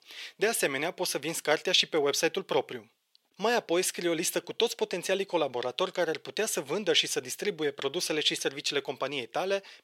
De asemenea, poți să vinzi cartea și pe website-ul propriu. Mai apoi scrie o listă cu toți potențialii colaboratori care ar putea să vândă și să distribuie produsele și serviciile companiei tale,